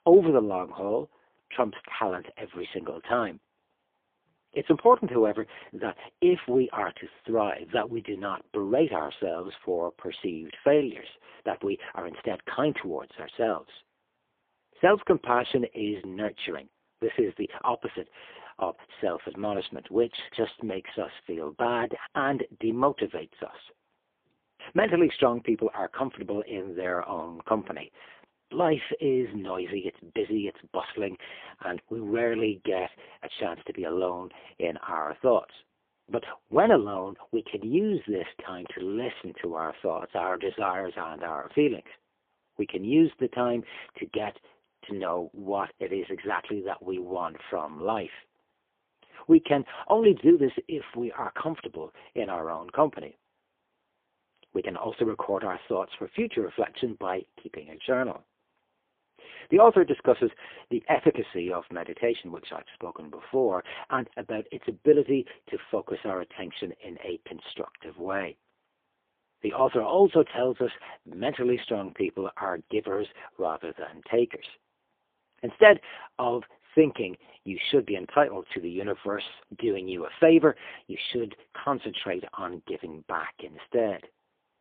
over the long haul trump's talent every single time it's important however that if we are to thrive that we do not berate ourselves for perceived failures that we are instead kind towards ourselves self-compassion is nurturing this is the opposite of self-admonishment which just makes us feel bad and demotivates us mentally strong people are comfortable in their own company Life is noisy, it's busy, it's bustling, and we rarely get a chance to be alone in our thoughts. But when alone, we can use this time to listen to our thoughts, our desires, and our feelings. We can use the time to get to know what it is exactly that we want from life. We can only do this if we are comfortable in our own company. We can also record our thoughts for future reflection by keeping a journal. The author discusses the efficacy of meditation, which I've spoken before, and about its ability to focus our attention in a constructive way. The author also tells us mentally strong people are givers rather than takers. Instead of thinking you should be entitled to the universe doing you a favour, you should concentrate on giving back instead.